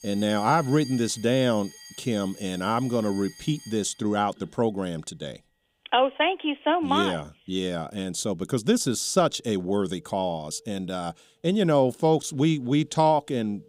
And now I've written this down, Kim, and I'm going to repeat this throughout the program today. Oh, thank you so much yeah yeah and so because this is such a worthy cause and uh, and you know folks we, we talk and